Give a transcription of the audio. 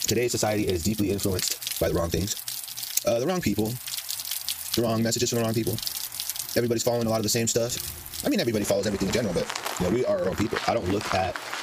today's society is deeply influenced by the wrong things, uh, the wrong people, the wrong messages from the wrong people. Everybody's following a lot of the same stuff. I mean, everybody follows everything in general, but, you know, we are our own people. I don't look at